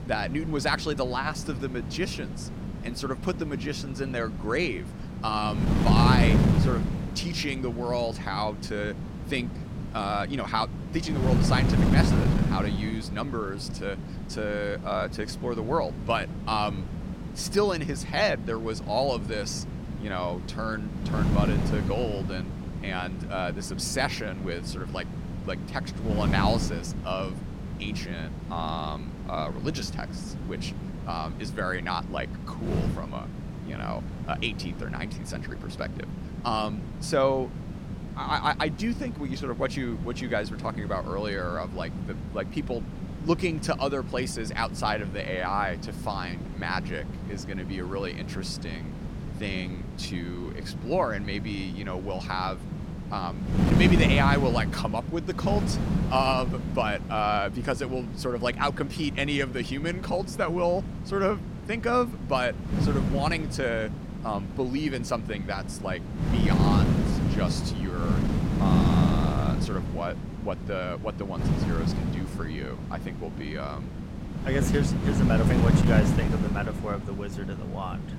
that Newton was actually the last of the magicians and sort of put the magicians in their grave um, by sort of teaching the world how to think uh, you know how teaching the world the scientific message and how to use numbers to to uh to explore the world but um still in his head there was all of this you know turn turn mud into gold and and uh this obsession with sort of like like textual analysis of ancient um uh religious texts which um, is very not like cool from a you know a 18th or 19th century perspective. Um, so, I, I I do think what you sort of what you what you guys were talking about earlier of like the like people looking to other places outside of the AI to find magic is going to be a really interesting thing to explore, and maybe you know we'll have. Um, you know, maybe the AI will like come up with the cult, um, but uh, because it will sort of like outcompete any of the human cults that we will sort of think of. But sort of wanting to um, believe in something that's like beyond just your uh, sort of what what the what the ones and zeros can do for you, I think will be. Um, I guess really here's here's a metaphor. What you guys think of the metaphor of the wizard and the wand?